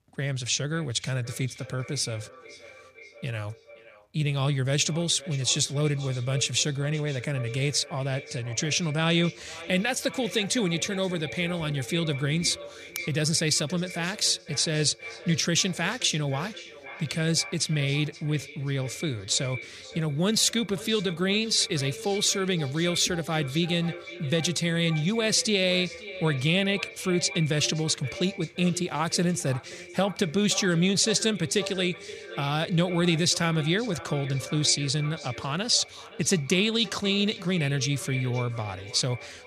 grams of sugar which kind of defeats the purpose of you know eating all your vegetables when it's just loaded with a bunch of sugar anyway that kind of negates all that uh, nutritional value and that's the cool thing too when you turn over the panel on your field of greens it doesn't say supplement facts. It says nutrition facts. You know why? Because it's made with real food. So, you know, one scoop of field of greens is a full serving of real certified vegan, vegetarian, USDA organic fruits and vegetables, complete with antioxidants that help to boost your immune system, particularly uh, noteworthy this time of year with cold and flu season upon us. It's a daily clean green energy for your body. So,